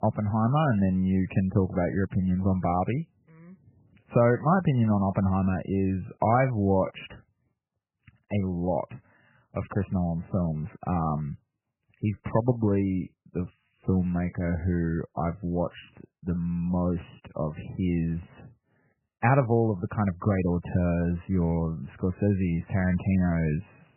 Oppenheimer, and then you can talk about your opinions on Barbie? Mm. So, my opinion on Oppenheimer is I've watched a lot of Chris Nolan's films. Um, he's probably the filmmaker who I've watched the most of his. Out of all of the kind of great auteurs, your Scorsese's, Tarantino's,